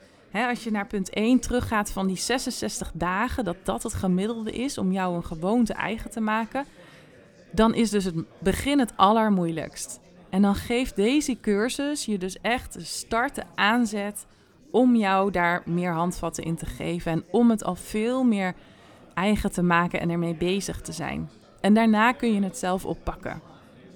He, als je naar punt 1 teruggaat van die 66 dagen, dat dat het gemiddelde is om jou een gewoonte eigen te maken, dan is dus het begin het allermoeilijkst. En dan geeft deze cursus je dus echt de starten aanzet om jou daar meer handvatten in te geven en om het al veel meer eigen te maken en ermee bezig te zijn. En daarna kun je het zelf oppakken.